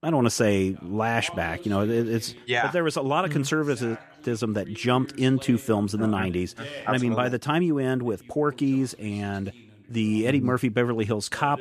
uh I don't want to say lashback, you know, it, it's, yeah, but there was a lot of mm-hmm. conservatives. That, that jumped into films in the 90s. And I mean, by the time you end with Porky's and the Eddie Murphy Beverly Hills cop